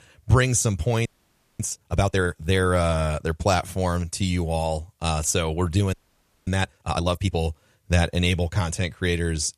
bring some points about their their uh, their platform to you all uh, so we're doing that uh, i love people that enable content creators